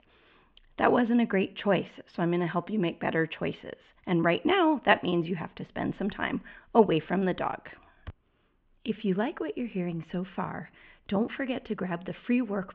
that wasn't a great choice, so I'm gonna help you make better choices. And right now, that means you have to spend some time away from the dog. If you like what you're hearing so far, don't forget to grab the free